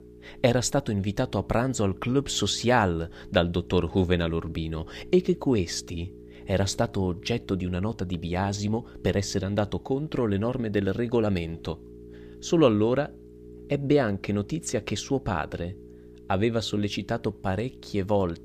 era stato invitato a pranzo al Club Social dal dottor Juvenal Urbino e che questi era stato oggetto di una nota di biasimo per essere andato contro le norme del regolamento. Solo allora ebbe anche notizia che suo padre Aveva sollecitato parecchie